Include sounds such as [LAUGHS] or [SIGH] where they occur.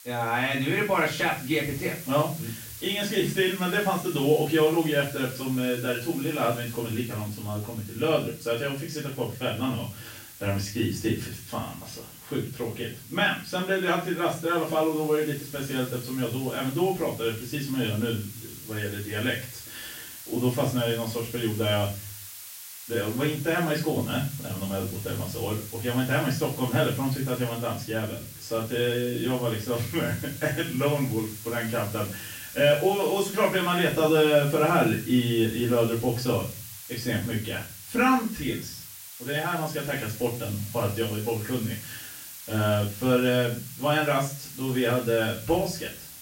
Ja, Nej, det är det bara ChatGPT. Ja. Ingen skrivstil, men det fanns det då. Och jag låg ju efter eftersom där i Tomlilla hade vi inte kommit lika långt som man hade kommit i Lödrup Så jag fick sitta kvar på kvällarna och lära mig skrivstil. för fan alltså, sjukt tråkigt. Men sen blev det ju alltid raster i alla fall och då var det lite speciellt eftersom jag då, även då pratade precis som jag gör nu vad gäller dialekt. Och då fastnade jag i någon sorts period där jag jag var inte hemma i Skåne, även om jag hade bott där massor massa år. Och jag var inte hemma i Stockholm heller, för de tyckte att jag var en dansk jävel. Så att jag var liksom [LAUGHS] en lone wolf på den kanten. Eh, och, och såklart blev man retad för det här i, i lödrup också, extremt mycket. Fram tills, och det är här man ska tacka sporten och att jag är bollkunnig. Eh, för eh, det var en rast då vi hade basket.